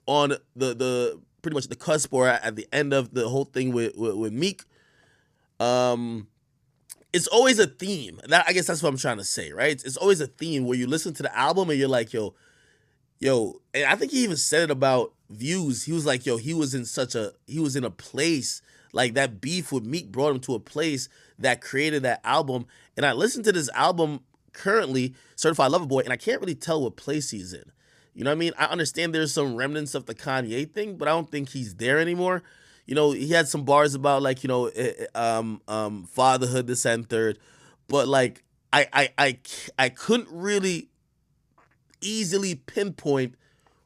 on the the pretty much the cusp or at, at the end of the whole thing with, with with Meek. Um, it's always a theme that I guess that's what I'm trying to say, right? It's, it's always a theme where you listen to the album and you're like, yo, yo, and I think he even said it about views. He was like, yo, he was in such a he was in a place like that beef with Meek brought him to a place that created that album, and I listened to this album. Currently certified lover boy and I can't really tell what place he's in, you know what I mean? I understand there's some remnants of the Kanye thing, but I don't think he's there anymore. You know, he had some bars about like you know, um, um, fatherhood centered, but like I, I, I, I, couldn't really easily pinpoint